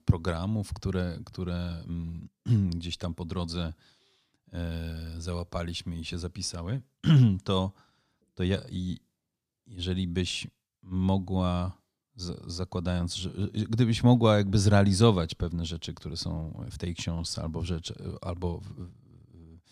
programów, które, które gdzieś tam po drodze załapaliśmy i się zapisały, to, to ja i jeżeli byś mogła zakładając, że gdybyś mogła jakby zrealizować pewne rzeczy, które są w tej książce albo w, rzeczy, albo w,